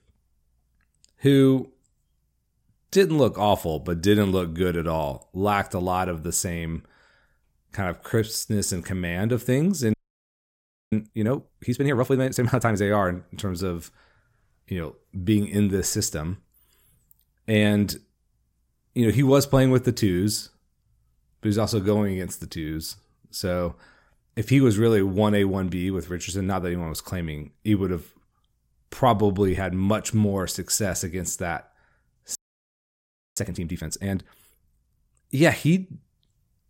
who didn't look awful, but didn't look good at all, lacked a lot of the same kind of crispness and command of things. And, you know, he's been here roughly the same amount of time as they are in terms of, you know, being in this system. And, you know, he was playing with the twos, but he's also going against the twos. So, if he was really 1A, 1B with Richardson, not that anyone was claiming, he would have probably had much more success against that second team defense. And yeah, he,